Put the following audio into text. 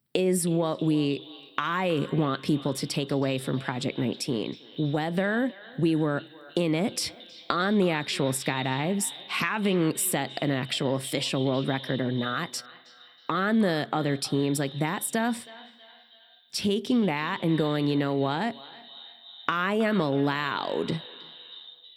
is what we i want people to take away from project 19 whether we were in it on the actual skydives, having set an actual official world record or not, on the other teams, like that stuff, taking that and going, you know what? I am allowed.